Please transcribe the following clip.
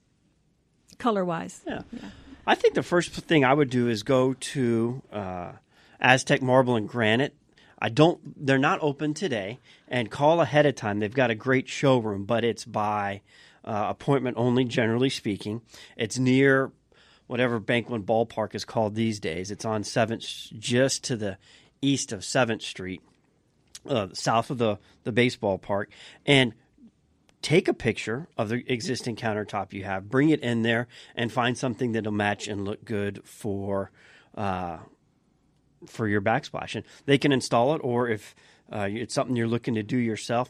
color wise. Yeah. yeah. I think the first thing I would do is go to uh, Aztec Marble and Granite. I don't, they're not open today and call ahead of time. They've got a great showroom, but it's by uh, appointment only, generally speaking. It's near whatever Bankland Ballpark is called these days. It's on 7th, just to the east of 7th Street, uh, south of the, the baseball park. And Take a picture of the existing countertop you have, bring it in there, and find something that'll match and look good for uh, for your backsplash. And they can install it, or if uh, it's something you're looking to do yourself,